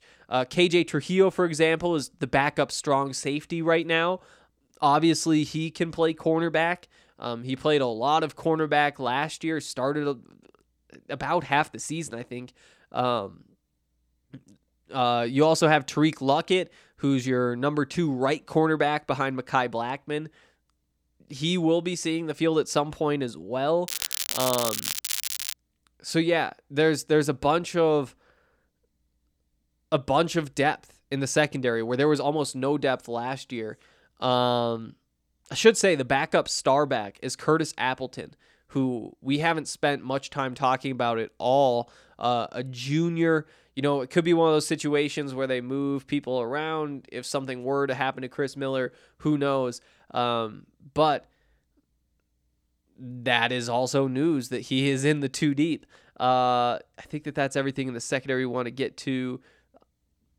Uh, KJ Trujillo, for example, is the backup strong safety right now. Obviously, he can play cornerback. Um, he played a lot of cornerback last year, started a about half the season I think um, uh, you also have Tariq Luckett who's your number 2 right cornerback behind Makai Blackman he will be seeing the field at some point as well um, so yeah there's there's a bunch of a bunch of depth in the secondary where there was almost no depth last year um, I should say the backup starback is Curtis Appleton who we haven't spent much time talking about at all. Uh, a junior, you know, it could be one of those situations where they move people around. If something were to happen to Chris Miller, who knows? Um, but that is also news that he is in the too deep. Uh, I think that that's everything in the secondary. We want to get to